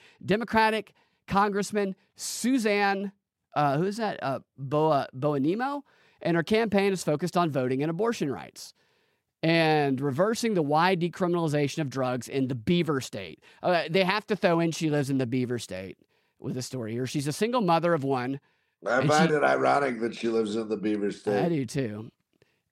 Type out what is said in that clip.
Democratic congressman, Suzanne, uh, who's that, uh, Boa Bo- Nemo, and her campaign is focused on voting and abortion rights and reversing the wide decriminalization of drugs in the Beaver State. Uh, they have to throw in she lives in the Beaver State with a story here. She's a single mother of one. I and find she, it ironic that she lives in the Beaver State. I do too.